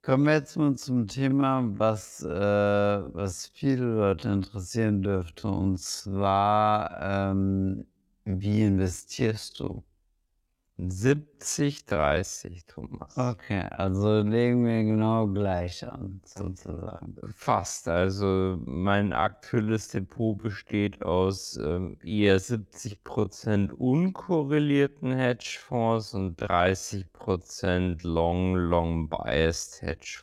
Kommen wir jetzt mal zum Thema, was was viele Leute interessieren dürfte, und zwar, wie investierst du? 70, 30, Thomas. Okay, also legen wir genau gleich an, sozusagen. Fast, also mein aktuelles Depot besteht aus eher 70% unkorrelierten Hedgefonds und 30% Long-Long-Biased